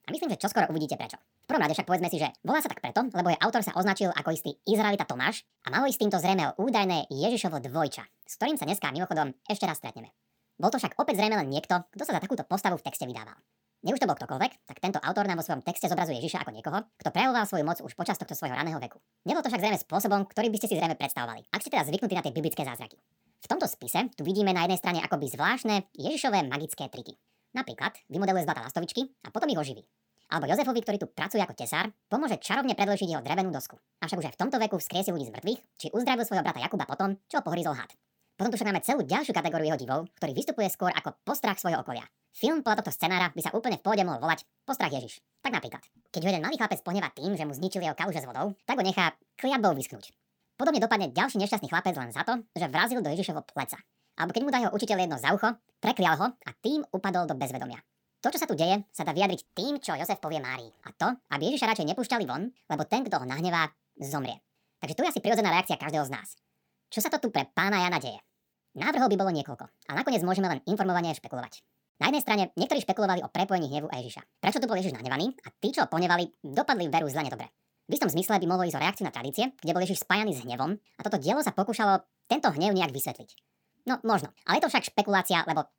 a myslím, že čoskoro uvidíte prečo. V prvom rade však povedzme si, že volá sa tak preto, lebo je autor sa označil ako istý Izraelita Tomáš a malo ísť týmto zremel údajné Ježišovo dvojča, s ktorým sa dneska mimochodom ešte raz stretneme. Bol to však opäť zrejme len niekto, kto sa za takúto postavu v texte vydával. Nech už to bol ktokoľvek, tak tento autor nám vo svojom texte zobrazuje Ježiša ako niekoho, kto prejavoval svoju moc už počas tohto svojho raného veku. Nebol to však zrejme spôsobom, ktorý by ste si zrejme predstavovali, ak ste teda zvyknutí na tie biblické zázraky. V tomto spise tu vidíme na jednej strane akoby zvláštne Ježišové magické triky. Napríklad vymodeluje zlata lastovičky a potom ich oživí. Alebo Jozefovi, ktorý tu pracuje ako tesár, pomôže čarovne predložiť jeho drevenú dosku. Avšak už aj v tomto veku vzkriesil ľudí z mŕtvych, či uzdravil svojho brata Jakuba potom, čo ho pohryzol had. Potom tu však máme celú ďalšiu kategóriu jeho divov, ktorý vystupuje skôr ako postrach svojho okolia. Film podľa tohto scenára by sa úplne v pôde mohol volať Postrach Ježiš. Tak napríklad. Keď ho jeden malý chlapec pohneva tým, že mu zničil jeho kaluže s vodou, tak ho nechá kliatbou vyschnúť. Podobne dopadne ďalší nešťastný chlapec len za to, že vrazil do Ježišovo pleca. Alebo keď mu dá jeho učiteľ jedno za ucho, preklial ho a tým upadol do bezvedomia. To, čo sa tu deje, sa dá vyjadriť tým, čo Jozef povie Márii. A to, aby Ježiša radšej nepúšťali von, lebo ten, kto ho nahnevá, zomrie. Takže tu je asi prirodzená reakcia každého z nás. Čo sa to tu pre pána Jana deje? Návrhov by bolo niekoľko, a nakoniec môžeme len informovanie špekulovať. Na jednej strane niektorí špekulovali o prepojení hnevu a Ježiša. Prečo tu bol Ježiš nahnevaný a tí, čo ho ponevali, dopadli veru zle dobre? V istom zmysle by mohlo ísť o reakciu na tradície, kde bol Ježiš spájany s hnevom a toto dielo sa pokúšalo tento hnev nejak vysvetliť. No, možno. Ale je to však špekulácia, lebo